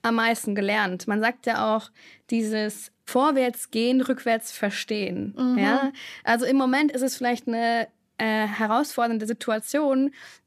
am meisten gelernt. Man sagt ja auch dieses vorwärts gehen rückwärts verstehen mhm. ja? also im moment ist es vielleicht eine äh, herausfordernde situation